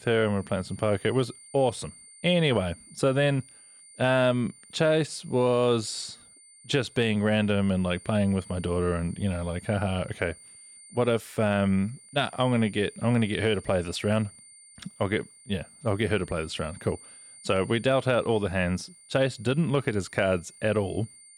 her and we were playing some poker. It was awesome. Anyway, so then um Chase was just being random and like playing with my daughter and you know like haha, okay. What if um nah, I'm going to get I'm going to get her to play this round. I'll get yeah, I'll get her to play this round. Cool. So we dealt out all the hands. Chase didn't look at his cards at all.